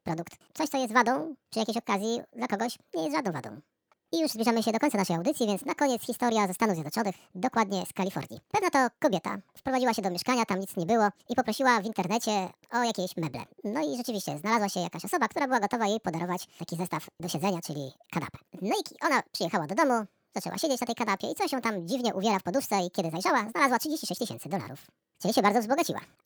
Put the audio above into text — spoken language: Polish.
produkt. Coś, co jest wadą przy jakiejś okazji, dla kogoś nie jest żadną wadą. I już zbliżamy się do końca naszej audycji, więc na koniec historia ze Stanów Zjednoczonych dokładnie z Kalifornii. Pewna to kobieta wprowadziła się do mieszkania, tam nic nie było i poprosiła w internecie o jakieś meble. No i rzeczywiście znalazła się jakaś osoba, która była gotowa jej podarować taki zestaw do siedzenia, czyli kanapę. No i ona przyjechała do domu, zaczęła siedzieć na tej kanapie i co się tam dziwnie uwiera w poduszce i kiedy zajrzała, znalazła 36 tysięcy dolarów. Czyli się bardzo wzbogaciła.